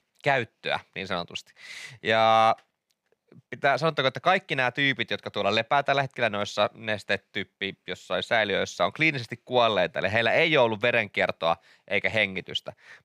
käyttöä niin sanotusti. Ja pitää, sanottako, että kaikki nämä tyypit, jotka tuolla lepää tällä hetkellä noissa nestetyyppi, jossain säiliöissä, on kliinisesti kuolleita, eli heillä ei ole ollut verenkiertoa eikä hengitystä.